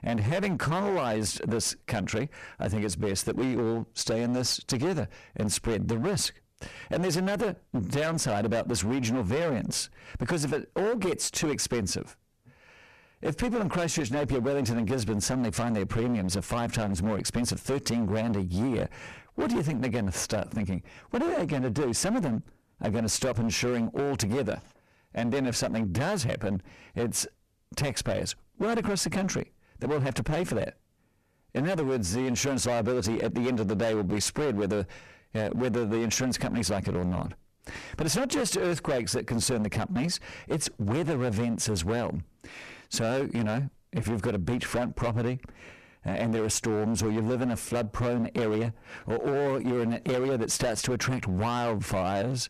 And having colonized this country, I think it's best that we all stay in this together and spread the risk. And there's another downside about this regional variance because if it all gets too expensive, if people in Christchurch, Napier, Wellington, and Gisborne suddenly find their premiums are five times more expensive, 13 grand a year, what do you think they're going to start thinking? What are they going to do? Some of them are going to stop insuring altogether and then if something does happen it's taxpayers right across the country that will have to pay for that in other words the insurance liability at the end of the day will be spread whether uh, whether the insurance companies like it or not but it's not just earthquakes that concern the companies it's weather events as well so you know if you've got a beachfront property and there are storms, or you live in a flood prone area, or you're in an area that starts to attract wildfires,